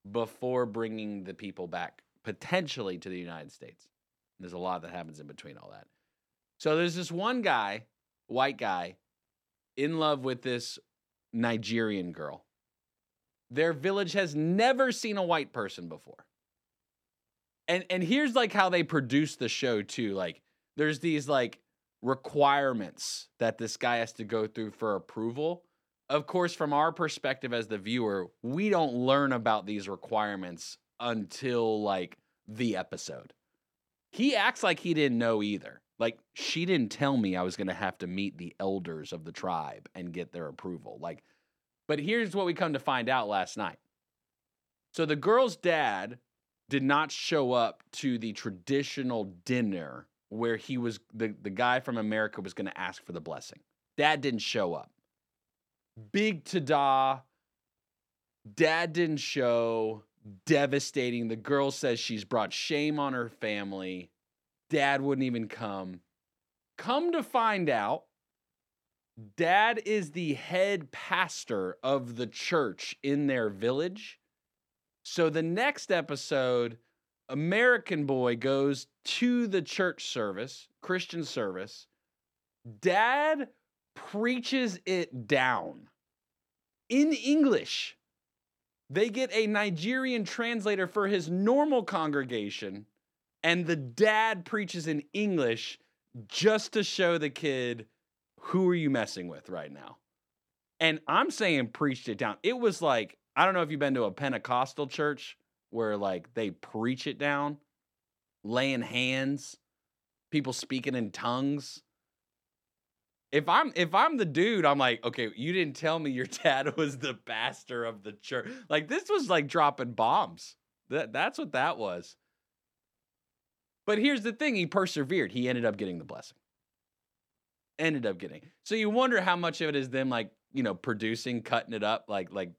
before bringing the people back, potentially to the United States. There's a lot that happens in between all that. So, there's this one guy, white guy in love with this nigerian girl their village has never seen a white person before and and here's like how they produce the show too like there's these like requirements that this guy has to go through for approval of course from our perspective as the viewer we don't learn about these requirements until like the episode he acts like he didn't know either like, she didn't tell me I was gonna have to meet the elders of the tribe and get their approval. Like, but here's what we come to find out last night. So the girl's dad did not show up to the traditional dinner where he was the, the guy from America was gonna ask for the blessing. Dad didn't show up. Big ta. Dad didn't show. Devastating. The girl says she's brought shame on her family. Dad wouldn't even come. Come to find out, Dad is the head pastor of the church in their village. So the next episode, American boy goes to the church service, Christian service. Dad preaches it down in English. They get a Nigerian translator for his normal congregation and the dad preaches in english just to show the kid who are you messing with right now and i'm saying preached it down it was like i don't know if you've been to a pentecostal church where like they preach it down laying hands people speaking in tongues if i'm if i'm the dude i'm like okay you didn't tell me your dad was the pastor of the church like this was like dropping bombs that, that's what that was but here's the thing, he persevered. He ended up getting the blessing. Ended up getting. It. So you wonder how much of it is them like, you know, producing, cutting it up, like, like,